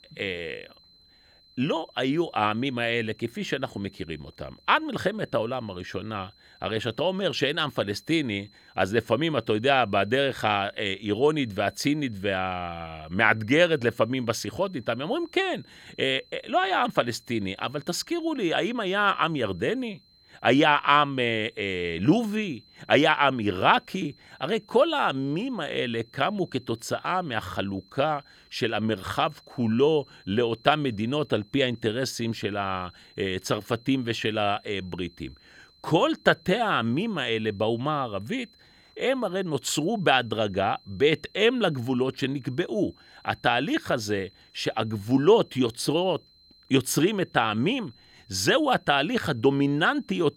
לא היו העמים האלה כפי שאנחנו מכירים אותם. עד מלחמת העולם הראשונה, הרי כשאתה אומר שאין עם פלסטיני, אז לפעמים, אתה יודע, בדרך האירונית והצינית והמאתגרת לפעמים בשיחות איתם, הם אומרים, כן, לא היה עם פלסטיני, אבל תזכירו לי, האם היה עם ירדני? היה עם לובי, היה עם עיראקי, הרי כל העמים האלה קמו כתוצאה מהחלוקה של המרחב כולו לאותן מדינות על פי האינטרסים של הצרפתים ושל הבריטים. כל תתי העמים האלה באומה הערבית, הם הרי נוצרו בהדרגה בהתאם לגבולות שנקבעו. התהליך הזה שהגבולות יוצרו, יוצרים את העמים, זהו התהליך הדומיננטי